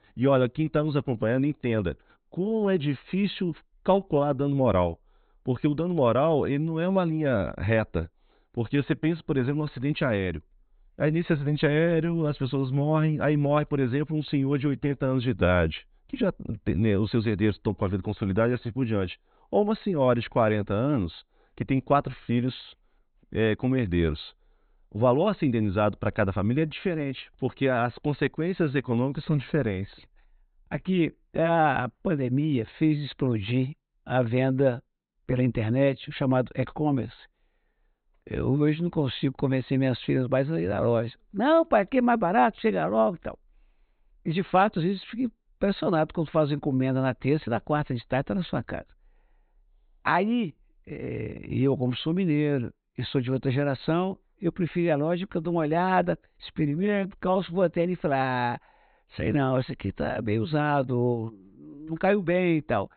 E olha, quem está nos acompanhando entenda como é difícil calcular dano moral. Porque o dano moral ele não é uma linha reta. Porque você pensa, por exemplo, em um acidente aéreo. Aí nesse acidente aéreo as pessoas morrem. Aí morre, por exemplo, um senhor de 80 anos de idade. Que já né, os seus herdeiros estão com a vida consolidada e assim por diante. Ou uma senhora de 40 anos que tem quatro filhos é, como herdeiros. O valor sendo indenizado para cada família é diferente, porque as consequências econômicas são diferentes. Aqui, a pandemia fez explodir a venda pela internet, o chamado e-commerce. Eu hoje não consigo convencer minhas filhas mais a ir na loja. Não, pai, aqui é mais barato, chega logo e tal. E de fato, às vezes, eu fico impressionado quando fazem encomenda na terça e na quarta de tarde, está na sua casa. Aí, e é, eu, como sou mineiro e sou de outra geração, eu prefiro a loja porque eu dou uma olhada, experimento o vou até ele falar Sei não, esse aqui está bem usado, não caiu bem e tal